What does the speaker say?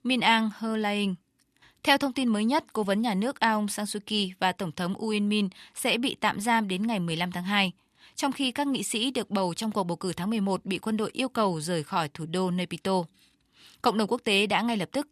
Min Aung Hlaing. Theo thông tin mới nhất, cố vấn nhà nước Aung San Suu Kyi và tổng thống U Win Min sẽ bị tạm giam đến ngày 15 tháng 2, trong khi các nghị sĩ được bầu trong cuộc bầu cử tháng 11 bị quân đội yêu cầu rời khỏi thủ đô Nepito Cộng đồng quốc tế đã ngay lập tức